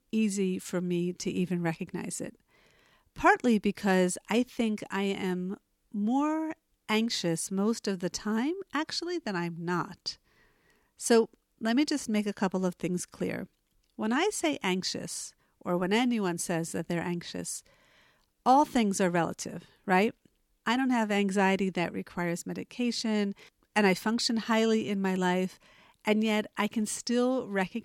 easy for me to even recognize it. Partly because I think I am more anxious most of the time, actually, than I'm not. So let me just make a couple of things clear. When I say anxious, or when anyone says that they're anxious, all things are relative, right? I don't have anxiety that requires medication, and I function highly in my life and yet i can still